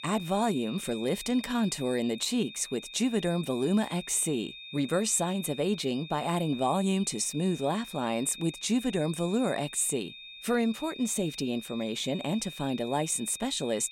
Add volume for lift and contour in the cheeks with Juvederm Voluma XC. Reverse signs of aging by adding volume to smooth laugh lines with Juvederm Volure XC. For important safety information and to find a licensed specialist,